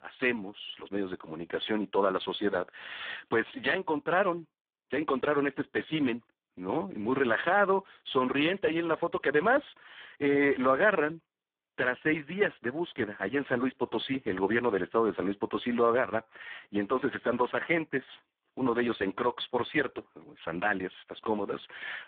hacemos los medios de comunicación y toda la sociedad, pues ya encontraron, ya encontraron este espécimen, ¿no? Muy relajado, sonriente ahí en la foto, que además eh, lo agarran tras seis días de búsqueda, allá en San Luis Potosí, el gobierno del estado de San Luis Potosí lo agarra, y entonces están dos agentes, uno de ellos en crocs, por cierto, o en sandalias, estas cómodas,